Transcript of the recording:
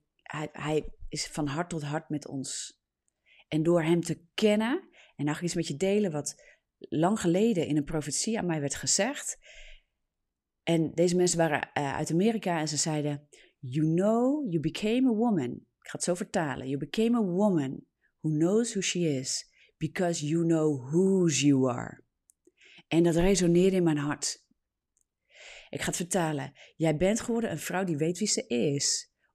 hij, hij is van hart tot hart met ons. En door hem te kennen... En nou ga ik iets met je delen wat lang geleden in een profetie aan mij werd gezegd. En deze mensen waren uit Amerika en ze zeiden... You know you became a woman. Ik ga het zo vertalen. You became a woman who knows who she is. Because you know who you are. En dat resoneerde in mijn hart. Ik ga het vertalen. Jij bent geworden een vrouw die weet wie ze is.